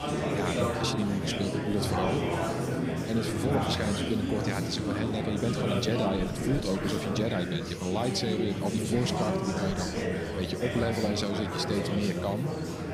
ja, als je die nu gespeeld hebt, doe dat vooral. En het vervolg verschijnt dus binnenkort. Ja, het is ook wel heel lekker. Je bent gewoon een Jedi en het voelt ook alsof je een Jedi bent. Je hebt een lightsaber, je hebt al die voorskrachten, die kan je dan een beetje oplevelen en zo, zodat je steeds meer kan.